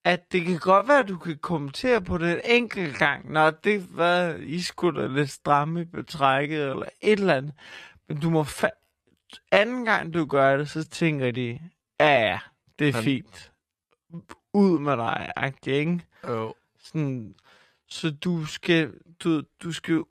at det kan godt være, at du kan kommentere på den enkel gang. når det var I skulle da lidt stramme i betrækket, eller et eller andet. Men du må fa- anden gang, du gør det, så tænker de, ja, ja, det er Han... fint. Ud med dig, ikke? Jo. Sådan, så du skal, du, du skal